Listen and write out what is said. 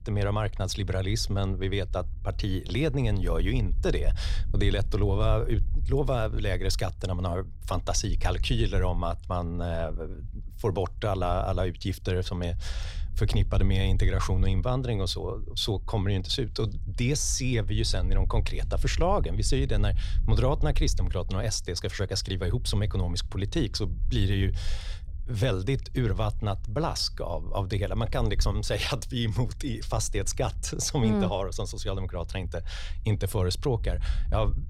mer av marknadsliberalism men vi vet att partiledningen gör ju inte det. Och det är lätt att lova lägre skatter när man har fantasikalkyler om att man eh, får bort alla, alla utgifter som är förknippade med integration och invandring. och Så, så kommer det ju inte se ut. Och Det ser vi ju sen i de konkreta förslagen. Vi ser ju det När Moderaterna, Kristdemokraterna och SD ska försöka skriva ihop som ekonomisk politik så blir det ju väldigt urvattnat blask av, av det hela. Man kan liksom säga att vi är emot i fastighetsskatt som vi inte mm. har och som socialdemokraterna inte, inte förespråkar. Jag har